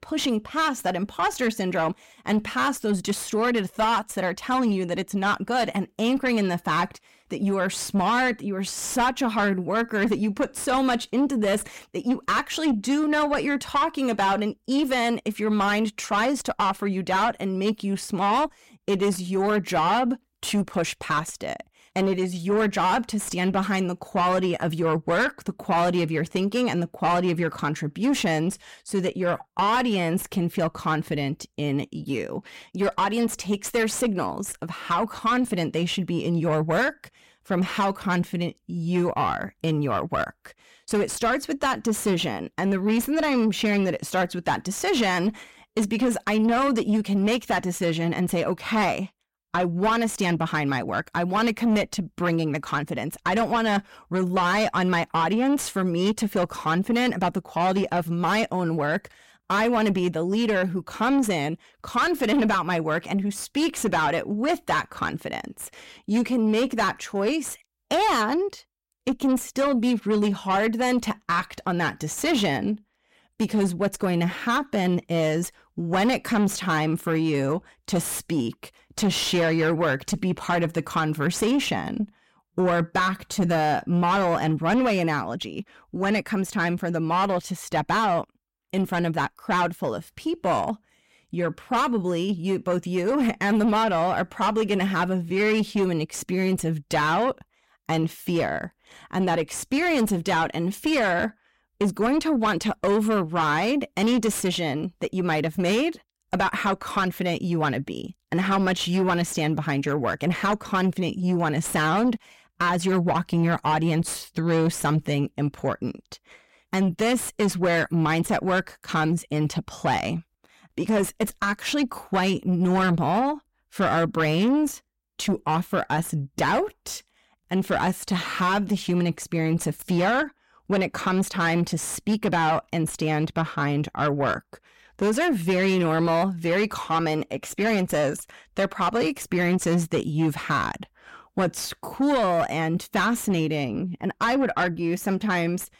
pushing past that imposter syndrome and past those distorted thoughts that are telling you that it's not good and anchoring in the fact that you are smart, that you are such a hard worker, that you put so much into this, that you actually do know what you're talking about. And even if your mind tries to offer you doubt and make you small, it is your job to push past it. And it is your job to stand behind the quality of your work, the quality of your thinking, and the quality of your contributions so that your audience can feel confident in you. Your audience takes their signals of how confident they should be in your work from how confident you are in your work. So it starts with that decision. And the reason that I'm sharing that it starts with that decision is because I know that you can make that decision and say, okay. I want to stand behind my work. I want to commit to bringing the confidence. I don't want to rely on my audience for me to feel confident about the quality of my own work. I want to be the leader who comes in confident about my work and who speaks about it with that confidence. You can make that choice, and it can still be really hard then to act on that decision because what's going to happen is when it comes time for you to speak, to share your work, to be part of the conversation, or back to the model and runway analogy, when it comes time for the model to step out in front of that crowd full of people, you're probably you both you and the model are probably going to have a very human experience of doubt and fear. And that experience of doubt and fear is going to want to override any decision that you might have made about how confident you want to be and how much you want to stand behind your work and how confident you want to sound as you're walking your audience through something important. And this is where mindset work comes into play because it's actually quite normal for our brains to offer us doubt and for us to have the human experience of fear. When it comes time to speak about and stand behind our work, those are very normal, very common experiences. They're probably experiences that you've had. What's cool and fascinating, and I would argue sometimes